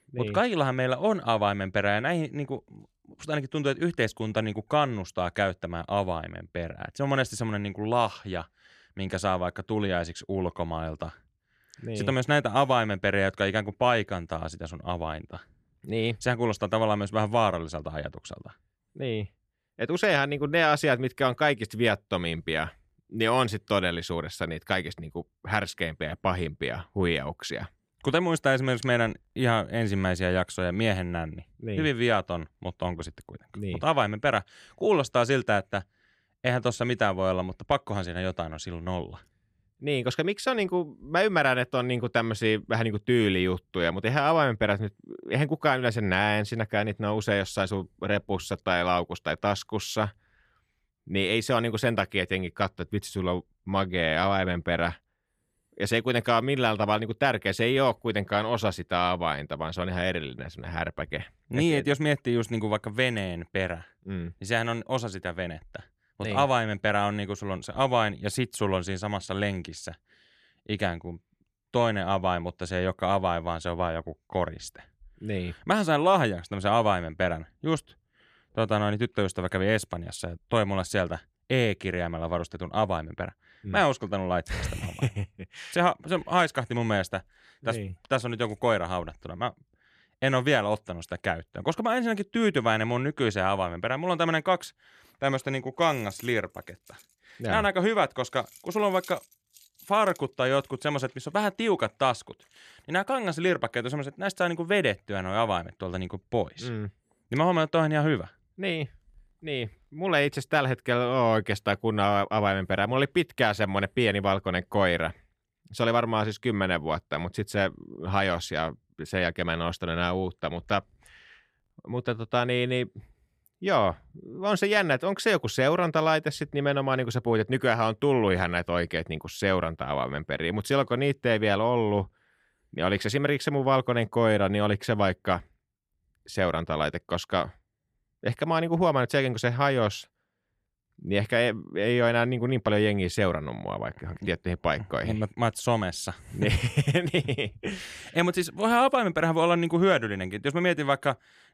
Mutta kaikillahan meillä on avaimen perä. Ja näihin, niin kuin, musta ainakin tuntuu, että yhteiskunta niin kuin, kannustaa käyttämään avaimen perää. Et se on monesti semmoinen niin lahja, minkä saa vaikka tuliaisiksi ulkomailta. Niin. Sitten on myös näitä avaimen jotka ikään kuin paikantaa sitä sun avainta. Niin. Sehän kuulostaa tavallaan myös vähän vaaralliselta ajatukselta. Niin. Et useinhan niinku ne asiat, mitkä on kaikista viattomimpia, niin on sitten todellisuudessa niitä kaikista niinku härskeimpiä ja pahimpia huijauksia. Kuten muistaa esimerkiksi meidän ihan ensimmäisiä jaksoja Miehen nänni. Niin. Hyvin viaton, mutta onko sitten kuitenkaan. Niin. Mutta avaimen perä. Kuulostaa siltä, että eihän tuossa mitään voi olla, mutta pakkohan siinä jotain on silloin olla. Niin, koska miksi se on niin kuin, mä ymmärrän, että on niin kuin tämmöisiä vähän niin tyylijuttuja, mutta eihän avaimen nyt, eihän kukaan yleensä näe ensinnäkään, että ne on usein jossain sun repussa tai laukussa tai taskussa, niin ei se ole niin kuin sen takia tietenkin että, että vitsi, sulla on magia, avaimen perä. Ja se ei kuitenkaan ole millään tavalla niin kuin tärkeä, se ei ole kuitenkaan osa sitä avainta, vaan se on ihan erillinen semmoinen härpäke. Niin, Et, että, että, jos miettii just niin kuin vaikka veneen perä, mm. niin sehän on osa sitä venettä. Mutta avaimen perä on, niinku, sulla on se avain, ja sit sulla on siinä samassa lenkissä ikään kuin toinen avain, mutta se ei joka avain, vaan se on vain joku koriste. Nei. Mähän sain lahjaksi tämmöisen avaimen perän. Just tota, no, niin tyttöystävä kävi Espanjassa ja toi mulle sieltä e-kirjaimella varustetun avaimen perä. Mä en uskaltanut laittaa. sitä avain. Se, ha- se haiskahti mun mielestä. Tässä, tässä on nyt joku koira haudattuna. Mä en ole vielä ottanut sitä käyttöön, koska mä oon ensinnäkin tyytyväinen mun nykyiseen avaimenperään. Mulla on tämmönen kaksi tämmöstä niinku kangaslirpaketta. Nää on aika hyvät, koska kun sulla on vaikka farkut tai jotkut semmoset, missä on vähän tiukat taskut, niin nämä kangaslirpaket on semmoset, että näistä saa niinku vedettyä nuo avaimet tuolta niinku pois. Mm. Niin mä huomioin, että toi on ihan hyvä. Niin, niin. Mulla ei itse asiassa tällä hetkellä ole oikeastaan kunnan avaimenperää. Mulla oli pitkään semmoinen pieni valkoinen koira. Se oli varmaan siis kymmenen vuotta, mutta sitten se hajos ja sen jälkeen mä en enää uutta, mutta, mutta tota, niin, niin, joo. on se jännä, että onko se joku seurantalaite sitten nimenomaan, niin kuin sä puhuit, että nykyäänhän on tullut ihan näitä oikeita niin kuin periin, mutta silloin kun niitä ei vielä ollut, niin oliko se esimerkiksi se mun valkoinen koira, niin oliko se vaikka seurantalaite, koska ehkä mä oon niin kuin huomannut, että se, kun se hajosi, niin ehkä ei, ei ole enää niin, niin paljon jengiä seurannut mua vaikka tiettyihin paikkoihin. En mä mä oon somessa. niin, niin. mutta siis perhän voi olla niinku hyödyllinenkin. Jos mä mietin vaikka